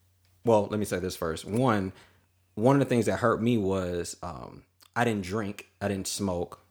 well, let me say this first. One, one of the things that hurt me was um, I didn't drink, I didn't smoke.